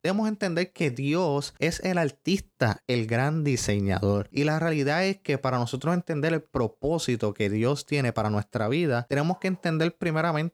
Debemos entender que Dios es el artista, el gran diseñador y la realidad es que para nosotros entender el propósito que Dios tiene para nuestra vida, tenemos que entender